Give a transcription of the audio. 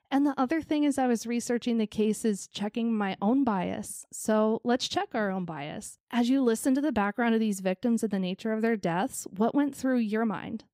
And the other thing is, I was researching the cases, checking my own bias. So let's check our own bias. As you listen to the background of these victims and the nature of their deaths, what went through your mind?